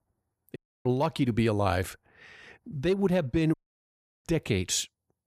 are lucky to be alive, they would have been decades.